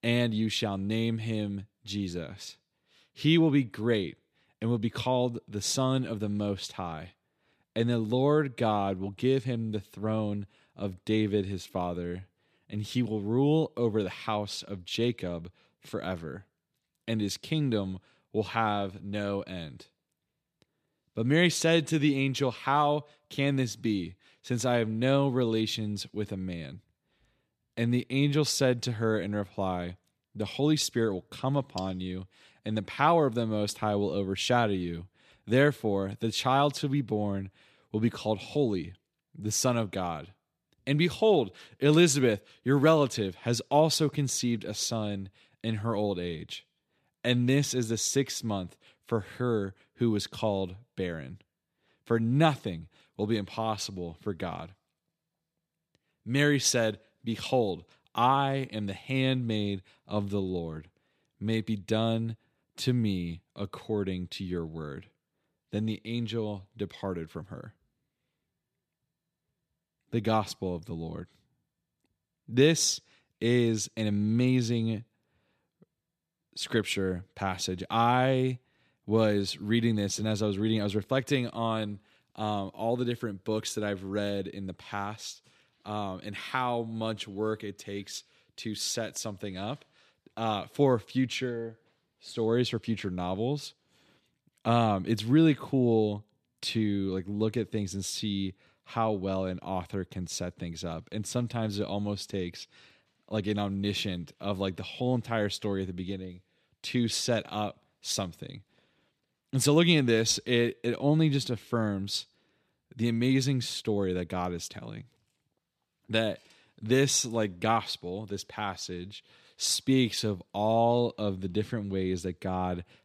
and you shall name him Jesus. He will be great and will be called the Son of the Most High. And the Lord God will give him the throne of David his father, and he will rule over the house of Jacob forever, and his kingdom will have no end. But Mary said to the angel, How can this be, since I have no relations with a man? And the angel said to her in reply, The Holy Spirit will come upon you, and the power of the Most High will overshadow you. Therefore, the child to be born will be called Holy, the Son of God. And behold, Elizabeth, your relative, has also conceived a son in her old age. And this is the sixth month. For her who was called barren, for nothing will be impossible for God. Mary said, "Behold, I am the handmaid of the Lord; may it be done to me according to your word." Then the angel departed from her. The Gospel of the Lord. This is an amazing scripture passage. I was reading this and as i was reading i was reflecting on um, all the different books that i've read in the past um, and how much work it takes to set something up uh, for future stories for future novels um, it's really cool to like look at things and see how well an author can set things up and sometimes it almost takes like an omniscient of like the whole entire story at the beginning to set up something and so looking at this it, it only just affirms the amazing story that god is telling that this like gospel this passage speaks of all of the different ways that god